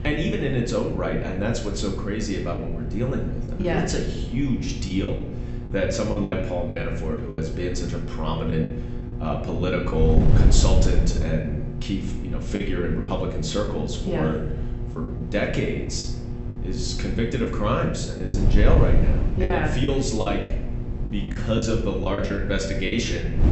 and even in its own right. And that's what's so crazy about what we're dealing with. I mean, yeah. it's a huge deal that someone like Paul Manafort, who has been such a prominent uh, political consultant and key, f- you know, figure in Republican circles for yeah. for decades, is convicted of crimes and is in jail right now. Yeah. and it feels like because of the larger investigation